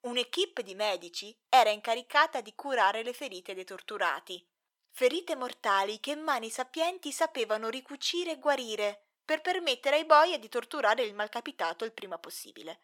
Un'equipe di medici era incaricata di curare le ferite dei torturati, ferite mortali che mani sapienti sapevano ricucire e guarire per permettere ai boia di torturare il malcapitato il prima possibile